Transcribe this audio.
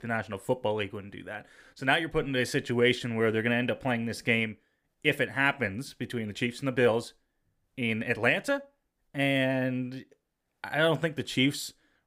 National Football League wouldn't do that. So now you're put into a situation where they're going to end up playing this game, if it happens, between the Chiefs and the Bills in Atlanta. And I don't think the Chiefs